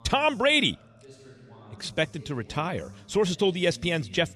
Tom Brady expected to retire. Sources told ESPN's Jeff